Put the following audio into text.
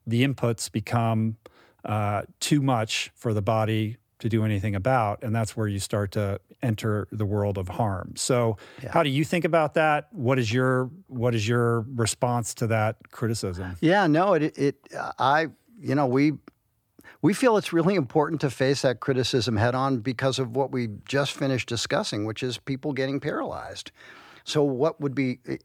the inputs become uh, too much for the body. To do anything about, and that's where you start to enter the world of harm. So, yeah. how do you think about that? What is your what is your response to that criticism? Yeah, no, it. it uh, I you know we we feel it's really important to face that criticism head on because of what we just finished discussing, which is people getting paralyzed. So, what would be